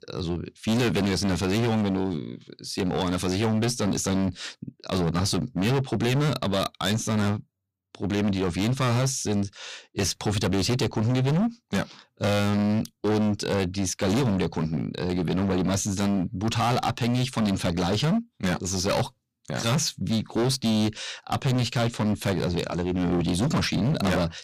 also viele, wenn du jetzt in der Versicherung, wenn du CMO einer Versicherung bist, dann ist dein, also dann hast du mehrere Probleme, aber eins deiner Probleme, die du auf jeden Fall hast, sind, ist Profitabilität der Kundengewinnung. Ja. Ähm, und äh, die Skalierung der Kundengewinnung, weil die meisten sind dann brutal abhängig von den Vergleichern. Ja. Das ist ja auch. Ja. Krass, wie groß die Abhängigkeit von. Also, wir alle reden über die Suchmaschinen, aber ja.